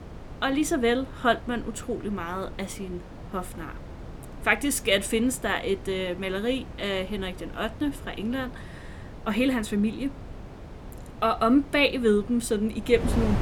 Og lige så vel holdt man utrolig meget af sin hofnar. Faktisk findes der et øh, maleri af Henrik den 8. fra England og hele hans familie. Og ombag bagved dem, sådan igennem sådan nogle